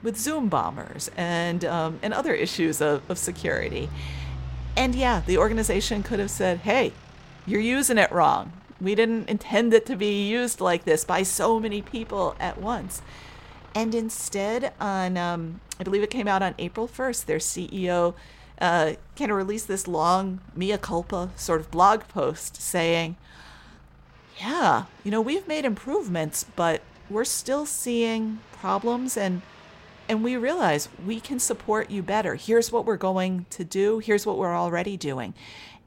with zoom bombers and um, and other issues of, of security and yeah the organization could have said hey you're using it wrong we didn't intend it to be used like this by so many people at once and instead on um, i believe it came out on april 1st their ceo uh, kind of released this long mia culpa sort of blog post saying yeah you know we've made improvements but we're still seeing problems and and we realize we can support you better. Here's what we're going to do. Here's what we're already doing.